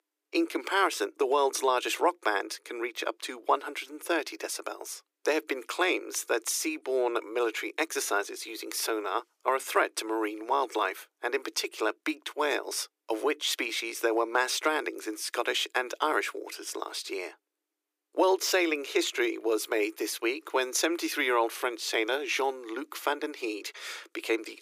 In comparison, the world's largest rock band can reach up to 130 decibels. There have been claims that seaborne military exercises using sonar are a threat to marine wildlife, and in particular beaked whales, of which species there were mass strandings in Scottish and Irish waters last year. World sailing history was made this week when 73 year old French sailor Jean Luc Heed became the